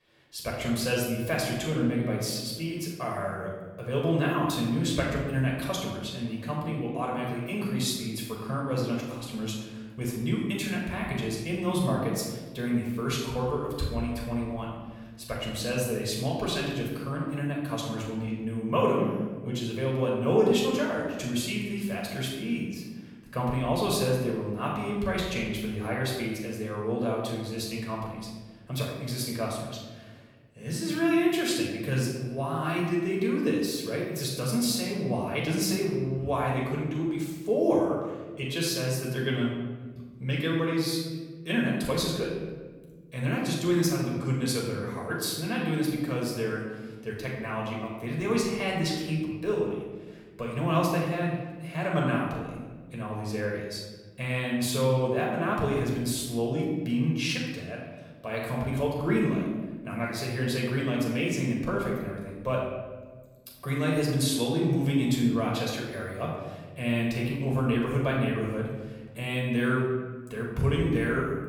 Spectrum says the faster 200 megabytes speeds are available now to new Spectrum Internet customers, and the company will automatically increase speeds for current residential customers with new Internet packages in those markets during the first quarter of 2021. Spectrum says that a small percentage of current Internet customers will need new modem, which is available at no additional charge to receive the faster speeds. The company also says there will not be a price change for the higher speeds as they are rolled out to existing companies. I'm sorry, existing customers. This is really interesting because why did they do this, right? It just doesn't say why. It doesn't say why they couldn't do it before. It just says that they're going to make everybody's internet twice as good. And they're not just doing this out of the goodness of their hearts. And they're not doing this because their they're technology updated. They always had this capability. But you know what else they had? They had a monopoly in all these areas. And so that monopoly has been slowly being chipped at by a company called Greenlight. Now I'm not going to sit here and say Greenlight's amazing and perfect and everything, but Greenlight has been slowly moving into the Rochester area and taking over neighborhood by neighborhood and they're they're putting their